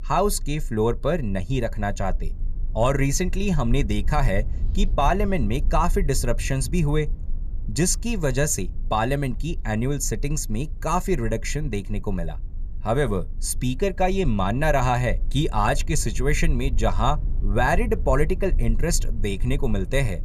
house के floor पर नहीं रखना चाहते और रिसेंटली हमने देखा है कि पार्लियामेंट में काफी डिस्ट्रप्शन भी हुए जिसकी वजह से पार्लियामेंट की एनुअल सिटिंग्स में काफी रिडक्शन देखने को मिला स्पीकर का ये मानना रहा है कि आज के सिचुएशन में जहां वैरिड पॉलिटिकल इंटरेस्ट देखने को मिलते हैं